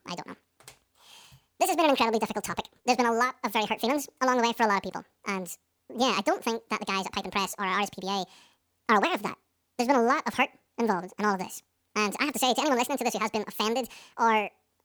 I don't know. This has been an incredibly difficult topic. There's been a lot of very hurt feelings along the way for a lot of people. And yeah, I don't think that the guys at Pipe and Press or our RSPBA are aware of that. There's been a lot of hurt involved in all of this. And I have to say, to anyone listening to this who has been offended or